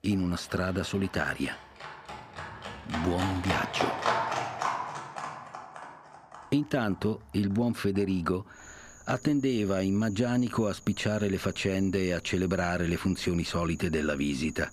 in una strada solitaria. Buon viaggio. Intanto il buon Federigo Attendeva in Magianico a spicciare le faccende e a celebrare le funzioni solite della visita.